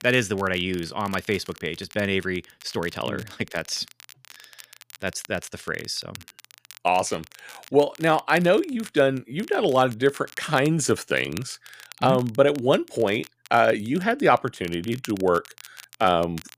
that is the word i use on my facebook page is ben avery storyteller right. like that's that's that's the phrase so Awesome. Well, now I know you've done you've done a lot of different kinds of things. Mm-hmm. Um, but at one point uh you had the opportunity to work um,